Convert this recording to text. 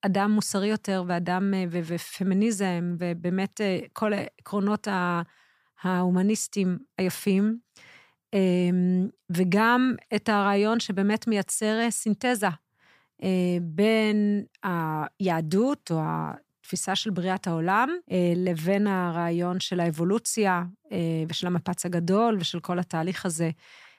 אדם מוסרי יותר, ואדם ופמיניזם, ובאמת כל העקרונות ההומניסטיים היפים. וגם את הרעיון שבאמת מייצר סינתזה בין היהדות, או התפיסה של בריאת העולם, לבין הרעיון של האבולוציה, ושל המפץ הגדול, ושל כל התהליך הזה.